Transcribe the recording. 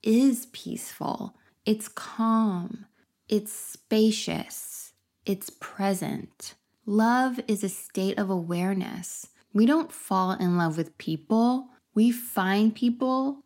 is peaceful, it's calm, it's spacious, it's present. Love is a state of awareness. We don't fall in love with people, we find people